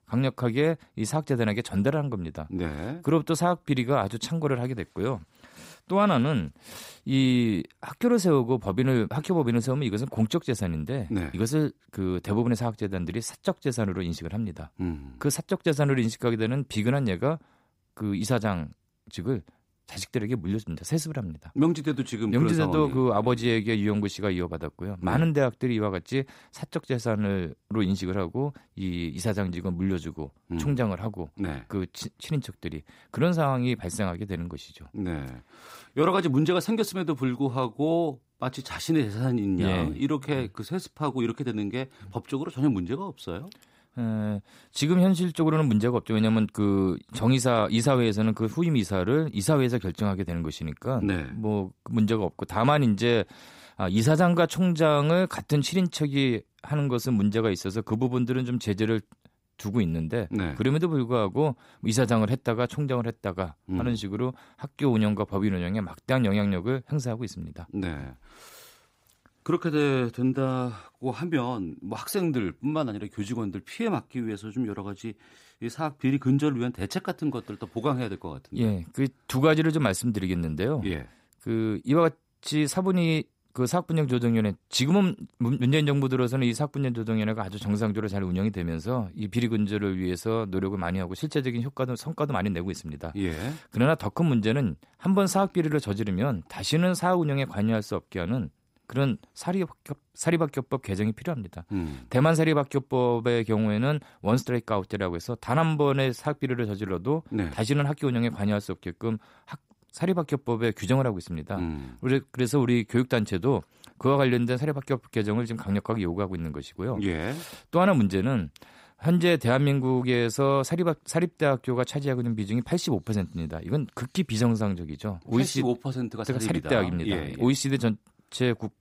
강력하게 이 사학재단에게 전달한 겁니다. 네. 그로부터 사학 비리가 아주 창궐을 하게 됐고요. 또 하나는 이 학교를 세우고 법인을 학교 법인을 세우면 이것은 공적 재산인데 네. 이것을 그 대부분의 사학재단들이 사적 재산으로 인식을 합니다. 음. 그 사적 재산으로 인식하게 되는 비근한 예가 그 이사장직을 자식들에게 물려줍니다. 세습을 합니다. 명지대도 지금 명지대도 그 아버지에게 유영구 씨가 이어받았고요. 네. 많은 대학들이 이와 같이 사적 재산을로 인식을 하고 이 이사장직은 물려주고 음. 총장을 하고 네. 그 친인척들이 그런 상황이 발생하게 되는 것이죠. 네. 여러 가지 문제가 생겼음에도 불구하고 마치 자신의 재산이냐 네. 이렇게 그 세습하고 이렇게 되는 게 법적으로 전혀 문제가 없어요? 에, 지금 현실적으로는 문제가 없죠. 왜냐면그 정의사, 이사회에서는 그 후임 이사를 이사회에서 결정하게 되는 것이니까, 네. 뭐, 문제가 없고. 다만, 이제, 이사장과 총장을 같은 칠인척이 하는 것은 문제가 있어서 그 부분들은 좀 제재를 두고 있는데, 네. 그럼에도 불구하고, 이사장을 했다가 총장을 했다가 음. 하는 식으로 학교 운영과 법인 운영에 막대한 영향력을 행사하고 있습니다. 네. 그렇게 되 된다고 하면 뭐 학생들뿐만 아니라 교직원들 피해 막기 위해서 좀 여러 가지 이 사학 비리 근절 을 위한 대책 같은 것들을더 보강해야 될것 같은데. 예. 그두 가지를 좀 말씀드리겠는데요. 예, 그 이와 같이 사분이 그 사학 분양 조정위원회 지금은 문재인 정부 들어서는 이 사학 분양 조정위원회가 아주 정상적으로 잘 운영이 되면서 이 비리 근절을 위해서 노력을 많이 하고 실질적인 효과도 성과도 많이 내고 있습니다. 예. 그러나 더큰 문제는 한번 사학 비리를 저지르면 다시는 사학 운영에 관여할 수 없게 하는. 그런 사립 학교법 개정이 필요합니다. 음. 대만 사립학교법의 경우에는 원스트라이크 아웃제라고 해서 단한 번의 사학비료를 저질러도 네. 다시는 학교 운영에 관여할 수 없게끔 학, 사립학교법에 규정을 하고 있습니다. 음. 우리, 그래서 우리 교육 단체도 그와 관련된 사립학교법 개정을 지금 강력하게 요구하고 있는 것이고요. 예. 또 하나 문제는 현재 대한민국에서 사립 대학교가 차지하고 있는 비중이 85%입니다. 이건 극히 비정상적이죠. 85%가 사립 그러니까 대학입니다. 예. o e c d 전제